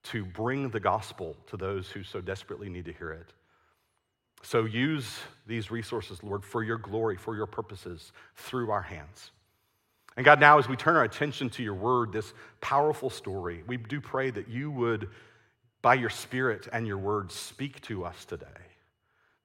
to bring the gospel to those who so desperately need to hear it. So use these resources, Lord, for your glory, for your purposes through our hands. And God, now as we turn our attention to your word, this powerful story, we do pray that you would, by your spirit and your word, speak to us today,